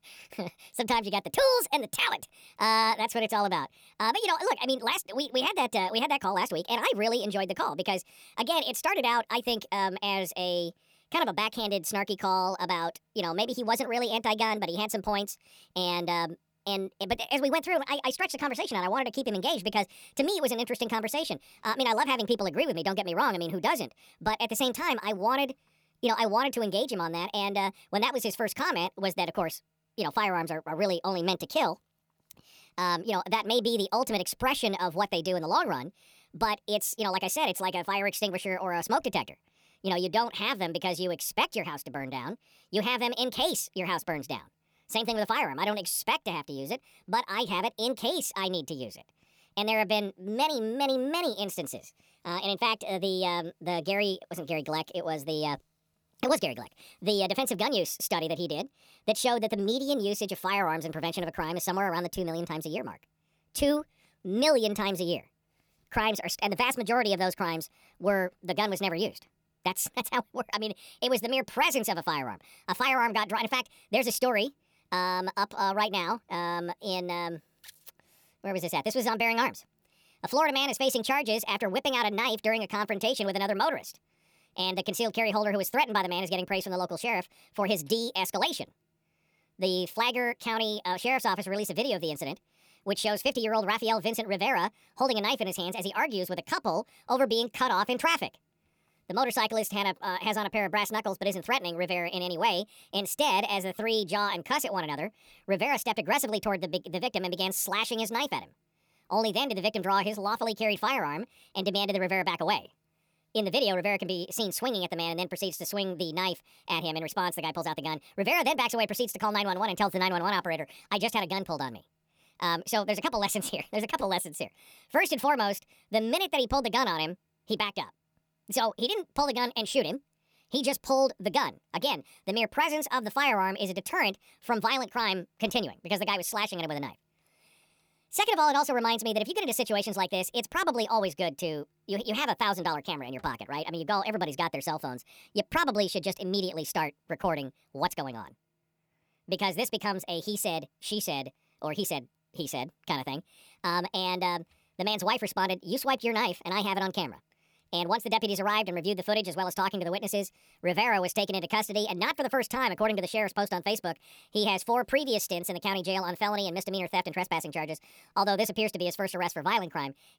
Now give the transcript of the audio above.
Sometimes you got the tools and the talent. Uh, that's what it's all about. Uh, but you know, look. I mean, last we we had that uh, we had that call last week, and I really enjoyed the call because, again, it started out I think um, as a kind of a backhanded, snarky call about you know maybe he wasn't really anti-gun, but he had some points, and. Um, and, but as we went through, I, I stretched the conversation out. I wanted to keep him engaged because to me, it was an interesting conversation. Uh, I mean, I love having people agree with me. Don't get me wrong. I mean, who doesn't? But at the same time, I wanted, you know, I wanted to engage him on that. And uh, when that was his first comment, was that, of course, you know, firearms are, are really only meant to kill, um, you know, that may be the ultimate expression of what they do in the long run. But it's, you know, like I said, it's like a fire extinguisher or a smoke detector. You know, you don't have them because you expect your house to burn down. You have them in case your house burns down. Same thing with a firearm. I don't expect to have to use it, but I have it in case I need to use it. And there have been many, many, many instances. Uh, and in fact, uh, the um, the Gary it wasn't Gary Gleck. it was the, uh, it was Gary Glick. The defensive gun use study that he did that showed that the median usage of firearms in prevention of a crime is somewhere around the 2 million times a year mark. 2 million times a year. Crimes are, and the vast majority of those crimes were the gun was never used. That's, that's how it worked. I mean, it was the mere presence of a firearm. A firearm got drawn. In fact, there's a story. Um Up uh, right now, um, in um, where was this at? This was on Bearing Arms. A Florida man is facing charges after whipping out a knife during a confrontation with another motorist. And the concealed carry holder who was threatened by the man is getting praise from the local sheriff for his de escalation. The Flagger County uh, Sheriff's Office released a video of the incident. Which shows 50 year old Rafael Vincent Rivera holding a knife in his hands as he argues with a couple over being cut off in traffic. The motorcyclist a, uh, has on a pair of brass knuckles but isn't threatening Rivera in any way. Instead, as the three jaw and cuss at one another, Rivera stepped aggressively toward the, the victim and began slashing his knife at him. Only then did the victim draw his lawfully carried firearm. And demanded that Rivera back away. In the video, Rivera can be seen swinging at the man and then proceeds to swing the knife at him. In response, the guy pulls out the gun. Rivera then backs away, proceeds to call 911 and tells the 911 operator, I just had a gun pulled on me. Um, so there's a couple lessons here. There's a couple lessons here. First and foremost, the minute that he pulled the gun on him, he backed up. So he didn't pull the gun and shoot him. He just pulled the gun. Again, the mere presence of the firearm is a deterrent from violent crime continuing, because the guy was slashing at it with a knife. Second of all, it also reminds me that if you get into situations like this, it's probably always good to you, you have a $1,000 camera in your pocket, right? I mean, you go everybody's got their cell phones. You probably should just immediately start recording what's going on. Because this becomes a he said, she said, or he said, he said kind of thing. Um, and um, the man's wife responded, You swiped your knife, and I have it on camera. And once the deputies arrived and reviewed the footage, as well as talking to the witnesses, Rivera was taken into custody. And not for the first time, according to the sheriff's post on Facebook, he has four previous stints in the county jail on felony and misdemeanor theft and trespassing charges. Although this appears to be his first arrest for violent crime,